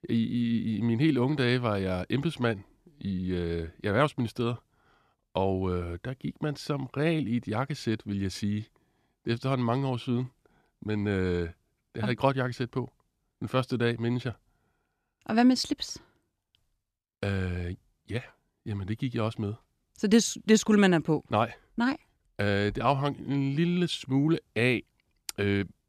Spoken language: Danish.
I, i, i min helt unge dage var jeg embedsmand i, uh, i erhvervsministeriet. Og uh, der gik man som regel i et jakkesæt, vil jeg sige. Det er efterhånden mange år siden. Men øh, jeg havde okay. et gråt jakkesæt på den første dag, mindes jeg. Og hvad med slips? Æh, ja, jamen det gik jeg også med. Så det, det skulle man have på? Nej. Nej? Æh, det afhang en lille smule af, øh,